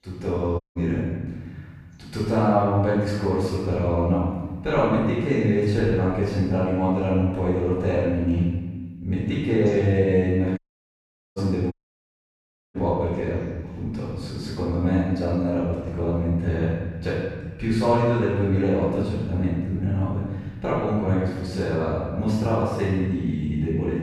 tutto, dire, tu, tutto una, un bel discorso, però no. Però metti che invece le banche centrali moderano un po' i loro termini, metti che sì. il mercato si indebolisce po' perché appunto secondo me già non era particolarmente, cioè più solido del 2008 certamente, 2009 però comunque non è che fosse, mostrava segni di, di